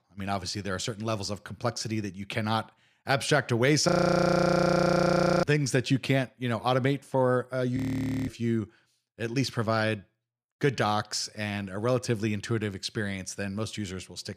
I mean, obviously there are certain levels of complexity that you cannot abstract away sometimes, things that you can't you know automate for a user. if you at least provide good docs and a relatively intuitive experience, then most users will